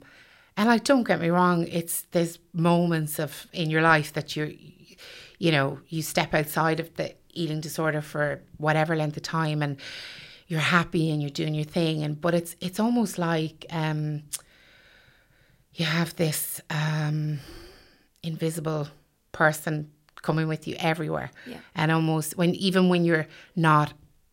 and I don't get me wrong. It's there's moments of in your life that you're, you know, you step outside of the eating disorder for whatever length of time and you're happy and you're doing your thing. And but it's it's almost like um, you have this um, invisible person coming with you everywhere yeah. and almost when even when you're not